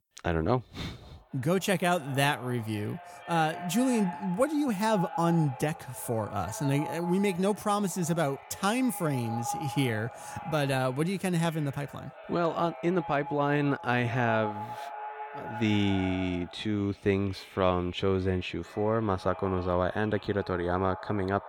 I don't know. Go check out that review. Uh, Julian, what do you have on deck for us? And I, we make no promises about time frames here, but uh, what do you kind of have in the pipeline? Well, on, in the pipeline, I have the two things from Chosen Shu4, Masako Nozawa and Akira Toriyama, coming up